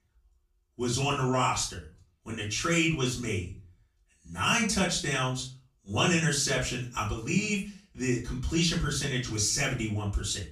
was on the roster when the trade was made nine touchdowns one interception i believe the completion percentage was